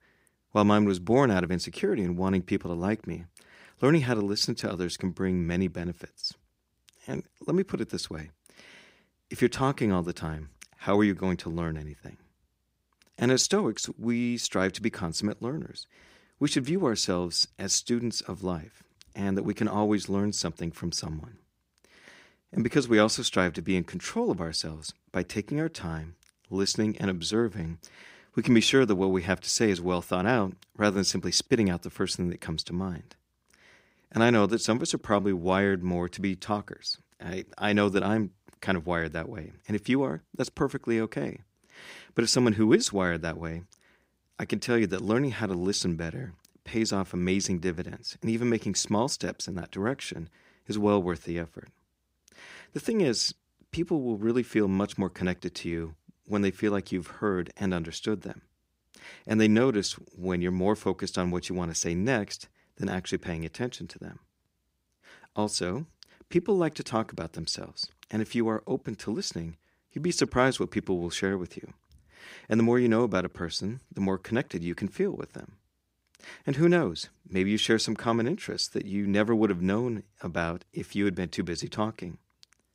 While mine was born out of insecurity and wanting people to like me, learning how to listen to others can bring many benefits. And let me put it this way if you're talking all the time, how are you going to learn anything? And as Stoics, we strive to be consummate learners. We should view ourselves as students of life and that we can always learn something from someone. And because we also strive to be in control of ourselves by taking our time, listening, and observing, we can be sure that what we have to say is well thought out rather than simply spitting out the first thing that comes to mind. And I know that some of us are probably wired more to be talkers. I, I know that I'm kind of wired that way. And if you are, that's perfectly okay. But as someone who is wired that way, I can tell you that learning how to listen better pays off amazing dividends. And even making small steps in that direction is well worth the effort. The thing is, people will really feel much more connected to you when they feel like you've heard and understood them. And they notice when you're more focused on what you want to say next than actually paying attention to them. Also, people like to talk about themselves. And if you are open to listening, you'd be surprised what people will share with you. And the more you know about a person, the more connected you can feel with them. And who knows, maybe you share some common interests that you never would have known about if you had been too busy talking.